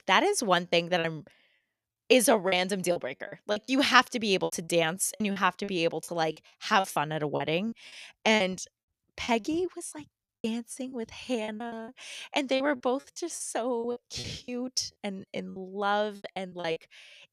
that is one thing that I'm, is a random deal breaker. Like, you have to be able to dance and you have to be able to, like, have fun at a wedding. And Peggy was, like, dancing with Hannah. And they were both just so cute and in love. And, like,